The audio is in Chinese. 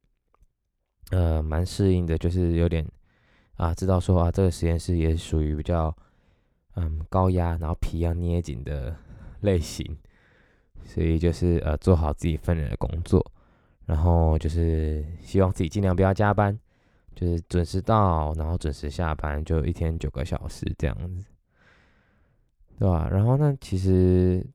呃蛮适应的，就是有点啊知道说啊这个实验室也属于比较嗯高压，然后皮要捏紧的类型，所以就是呃做好自己分内的工作，然后就是希望自己尽量不要加班。就是准时到，然后准时下班，就一天九个小时这样子，对吧、啊？然后呢，其实